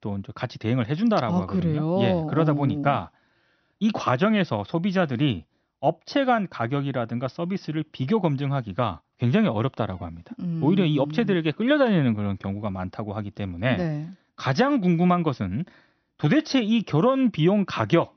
같이 대행을 해준다라고 아, 하거든요 그래요? 예 그러다 오. 보니까 이 과정에서 소비자들이 업체 간 가격이라든가 서비스를 비교 검증하기가 굉장히 어렵다라고 합니다 음. 오히려 이 업체들에게 끌려다니는 그런 경우가 많다고 하기 때문에 네. 가장 궁금한 것은 도대체 이 결혼 비용 가격